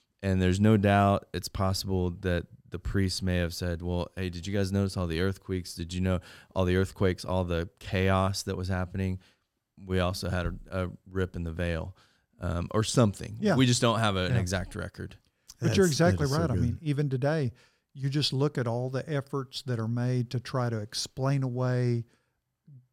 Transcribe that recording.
and there's no doubt it's possible that the priests may have said well hey did you guys notice all the earthquakes did you know all the earthquakes all the chaos that was happening we also had a, a rip in the veil um, or something yeah. we just don't have a, yeah. an exact record but you're exactly right so i good. mean even today you just look at all the efforts that are made to try to explain away